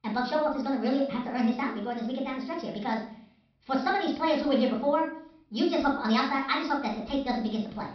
and Buck Showalter is going to really have to earn his salary, Gordon, as we get down the stretch here. Because for some of these players who were here before, you just hope for, on the outside. I just hope that the tape doesn't begin to play.